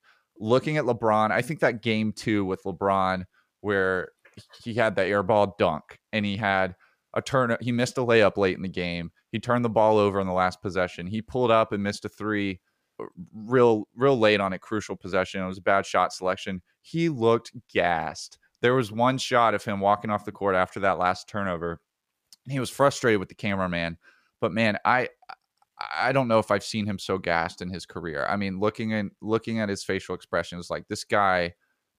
looking at LeBron, I think that game two with LeBron, where he had that air ball dunk, and he had a turn. He missed a layup late in the game. He turned the ball over in the last possession. He pulled up and missed a three, real real late on a crucial possession. It was a bad shot selection. He looked gassed. There was one shot of him walking off the court after that last turnover. He was frustrated with the cameraman, but man, I. I don't know if I've seen him so gassed in his career. I mean, looking at looking at his facial expressions, like this guy